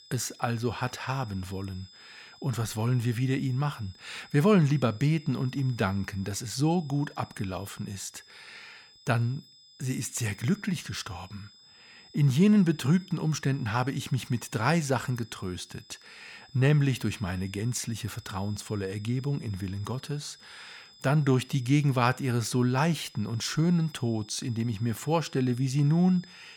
es also hat haben wollen. Und was wollen wir wieder ihn machen? Wir wollen lieber beten und ihm danken, dass es so gut abgelaufen ist. Dann sie ist sehr glücklich gestorben. In jenen betrübten Umständen habe ich mich mit drei Sachen getröstet, nämlich durch meine gänzliche vertrauensvolle Ergebung in Willen Gottes, dann durch die Gegenwart ihres so leichten und schönen Tods, indem ich mir vorstelle, wie sie nun